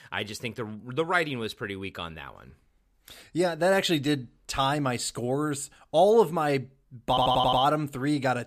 I just think the the writing was pretty weak on that one. Yeah, that actually did tie my scores. All of my bottom three got a